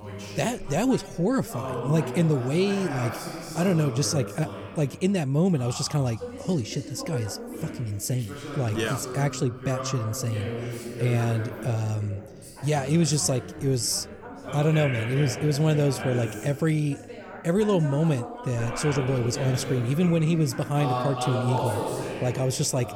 that, that was horrifying. Like in the way, like I don't know, just like I, like in that moment, I was just kind of like, "Holy shit, this guy is fucking insane!" Like he's yeah. actually batshit insane. And um yeah, it was just like it was. I don't know, man. It was it was one of those where like every every little moment that Soldier Boy was on screen, even when he was behind a cartoon eagle, like I was just like,